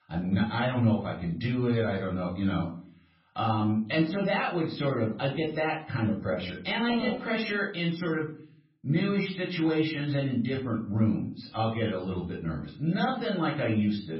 i'm not, i don't know if i can do it i don't know you know um and so that would sort of i'd get that kind of pressure and i mm. get pressure in sort of newish situations and in different rooms i'll get a little bit nervous nothing like i used